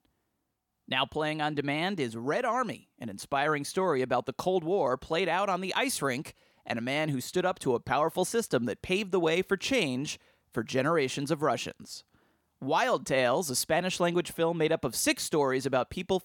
Now playing on demand is Red Army, an inspiring story about the Cold War played out on the ice rink and a man who stood up to a powerful system that paved the way for change for generations of Russians. Wild Tales, a Spanish language film made up of six stories about people